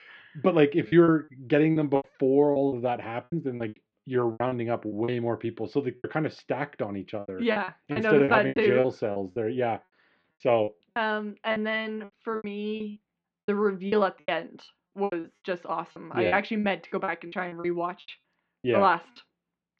but like if you're getting them before all of that happens, then like you're rounding up way more people. So like they're kind of stacked on each other. Yeah, instead I of that having too. jail cells, there. Yeah. So. Um. And then for me, the reveal at the end was just awesome. Yeah. I actually meant to go back and try and rewatch yeah. the last